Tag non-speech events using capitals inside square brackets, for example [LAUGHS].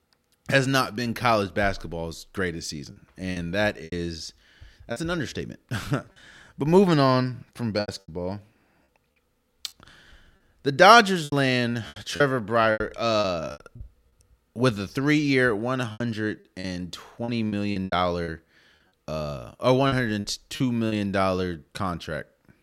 has not been college basketball's greatest season, and that is, that's an understatement. [LAUGHS] but moving on from basketball, the Dodgers land Trevor Breyer uh, with a three-year, one hundred and twenty million dollar. Uh, A $102 million contract.